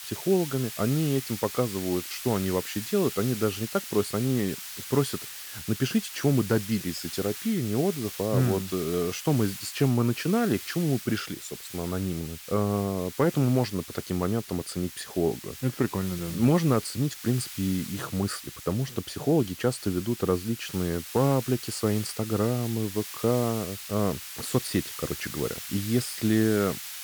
психологами. Они этим показывают, что они вообще делают. Они даже не так просят, они просят, напишите, чего мы добились за терапию, не отзыв, а mm. вот что мы, с чем мы начинали и к чему мы пришли, собственно, анонимно. Поэтому можно по таким моментам оценить психолога. Это прикольно, да. Можно оценить, в принципе, их мысли, потому что психологи часто ведут различные паблики свои, инстаграмы, ВК, соцсети, короче говоря. И если...